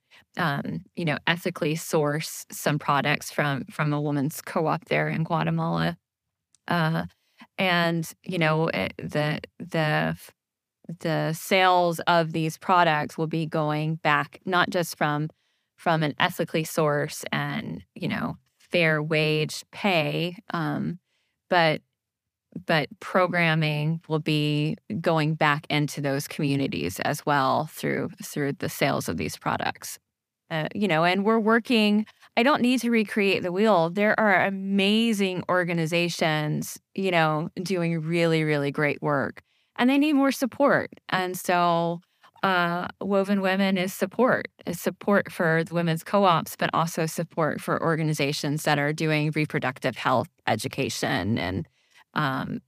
um you know ethically source some products from from a woman's co-op there in guatemala uh and you know it, the the the sales of these products will be going back, not just from from an ethically source and you know fair wage pay, um, but but programming will be going back into those communities as well through through the sales of these products, uh, you know. And we're working. I don't need to recreate the wheel. There are amazing organizations, you know, doing really really great work and they need more support and so uh, woven women is support is support for the women's co-ops but also support for organizations that are doing reproductive health education and um,